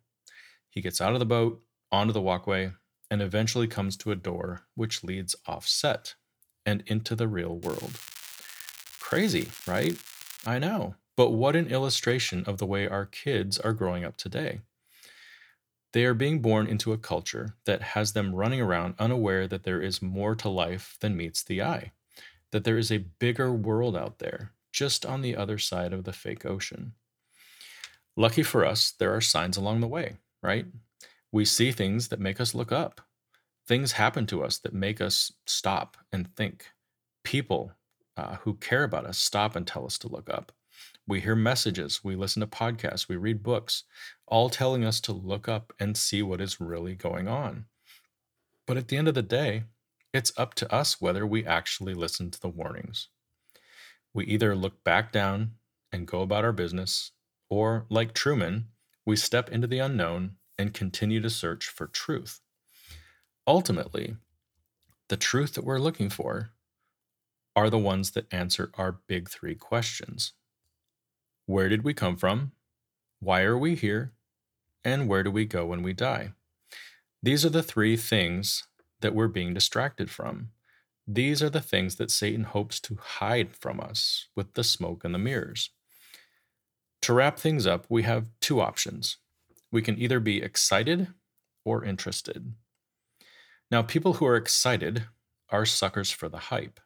He gets out of the boat onto the walkway and eventually comes to a door which leads offset and into the real world. Crazy, right? I know. But what an illustration of the way our kids are growing up today. They are being born into a culture that has them running around unaware that there is more to life than meets the eye, that there is a bigger world out there just on the other side of the fake ocean. Lucky for us, there are signs along the way, right? We see things that make us look up. Things happen to us that make us stop and think. People uh, who care about us stop and tell us to look up. We hear messages, we listen to podcasts, we read books, all telling us to look up and see what is really going on. But at the end of the day, it's up to us whether we actually listen to the warnings. We either look back down and go about our business. Or, like Truman, we step into the unknown and continue to search for truth. Ultimately, the truth that we're looking for are the ones that answer our big three questions Where did we come from? Why are we here? And where do we go when we die? These are the three things that we're being distracted from. These are the things that Satan hopes to hide from us with the smoke and the mirrors. To wrap things up, we have two options. We can either be excited or interested. Now, people who are excited are suckers for the hype,